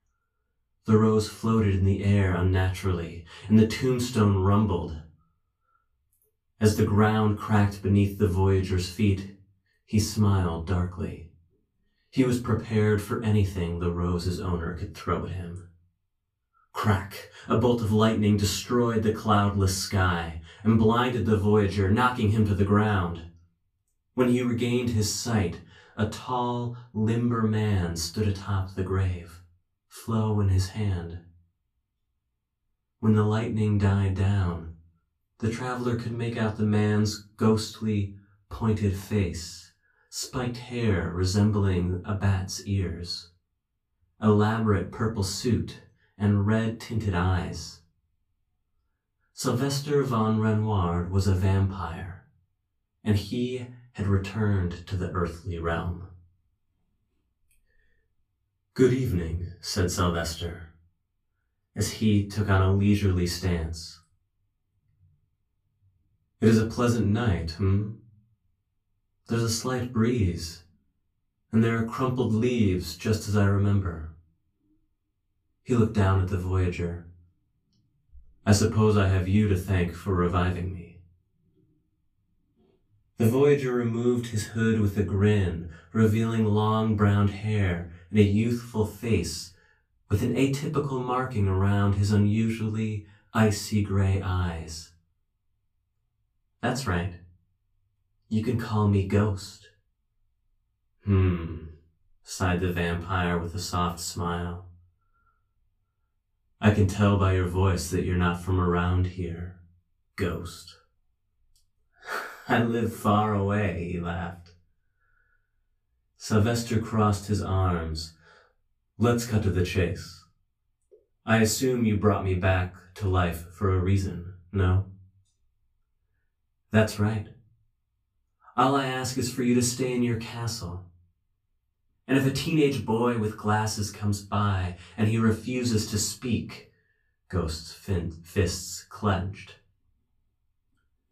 The rose floated in the air unnaturally, and the tombstone rumbled. As the ground cracked beneath the Voyager's feet, he smiled darkly. He was prepared for anything the rose's owner could throw at him. Crack! A bolt of lightning destroyed the cloudless sky and blinded the voyager, knocking him to the ground. When he regained his sight, a tall, limber man stood atop the grave, flow in his hand. When the lightning died down, the traveler could make out the man's ghostly, pointed face. Spiked hair resembling a bat's ears, elaborate purple suit, and red tinted eyes. Sylvester von Renoir was a vampire, and he had returned to the earthly realm. Good evening, said Sylvester, as he took on a leisurely stance. It is a pleasant night, hm? There's a slight breeze, and there are crumpled leaves just as I remember. He looked down at the Voyager. I suppose I have you to thank for reviving me. The Voyager removed his hood with a grin, revealing long brown hair and a youthful face with an atypical marking around his unusually icy gray eyes. That's right. You can call me Ghost. Hmm, sighed the vampire with a soft smile. I can tell by your voice that you're not from around here, Ghost. I live far away, he laughed. Sylvester crossed his arms. Let's cut to the chase. I assume you brought me back to life for a reason, no? That's right. All I ask is for you to stay in your castle. And if a teenage boy with glasses comes by and he refuses to speak, Ghost's fin- fists clenched.